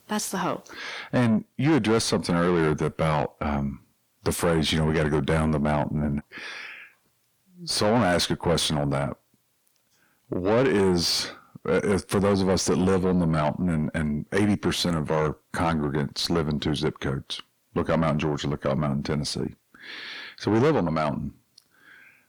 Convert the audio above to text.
That's the hope. And you addressed something earlier that about um, the phrase, you know, we got to go down the mountain. And so I want to ask a question on that. What is uh, for those of us that live on the mountain, and eighty percent of our congregants live in two zip codes. Look out, Mountain Georgia. Look out, Mountain Tennessee. So we live on the mountain.